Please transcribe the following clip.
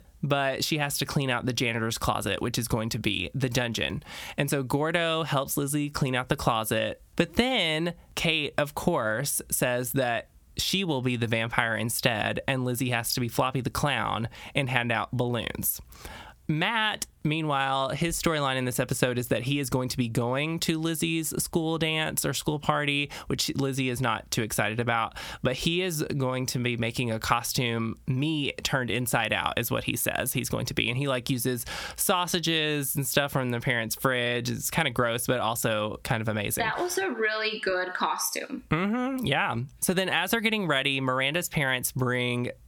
but she has to clean out the janitor's closet, which is going to be the dungeon. And so Gordo helps Lizzie clean out the closet. But then Kate, of course, says that she will be the vampire instead, and Lizzie has to be Floppy the clown and hand out balloons. Matt. Meanwhile, his storyline in this episode is that he is going to be going to Lizzie's school dance or school party, which Lizzie is not too excited about. But he is going to be making a costume, "me turned inside out," is what he says he's going to be, and he like uses sausages and stuff from the parents' fridge. It's kind of gross, but also kind of amazing. That was a really good costume. Mhm. Yeah. So then, as they're getting ready, Miranda's parents bring